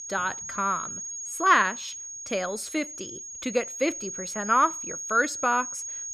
dot com slash 50 to get 50% off your first box